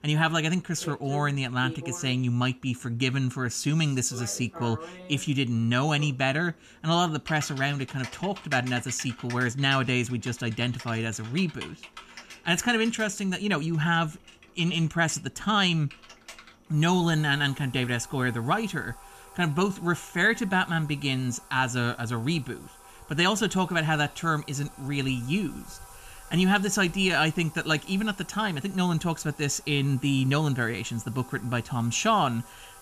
and you have like i think christopher orr in the atlantic is saying you might be forgiven for assuming this is a sequel if you didn't know any better and a lot of the press around it kind of talked about it as a sequel whereas nowadays we just identify it as a reboot and it's kind of interesting that you know you have in, in press at the time Nolan and, and kind of David S. the writer, kind of both refer to Batman Begins as a, as a reboot, but they also talk about how that term isn't really used and you have this idea i think that like even at the time i think nolan talks about this in the nolan variations the book written by tom sean